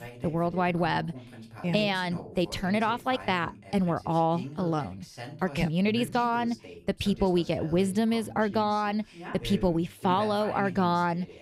the World Wide Web, yeah. and they turn it off like that, and we're all alone. Our community's yeah. gone. The people we get wisdom is are gone. The people we follow are gone,